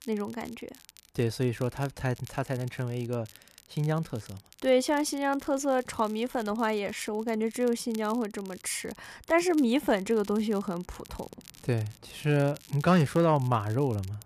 那种感觉。对，所以说它才它,它才能成为一个新疆特色嘛。对，像新疆特色炒米粉的话，也是我感觉只有新疆会这么吃。但是米粉这个东西又很普通。对，其实我们刚刚也说到马肉了嘛